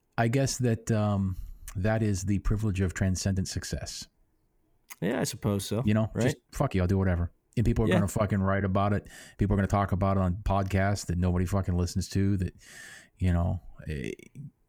I guess that um that is the privilege of transcendent success. Yeah, I suppose so. You know, right? just fuck you. I'll do whatever. And people are yeah. going to fucking write about it. People are going to talk about it on podcasts that nobody fucking listens to that you know, it,